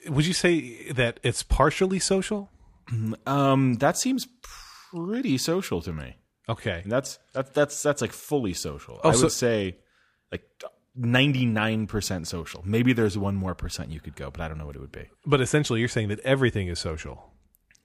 it, would you say that it's partially social? Um, that seems pretty social to me. Okay, and that's that's that's that's like fully social. Oh, I so would say like ninety-nine percent social. Maybe there's one more percent you could go, but I don't know what it would be. But essentially, you're saying that everything is social.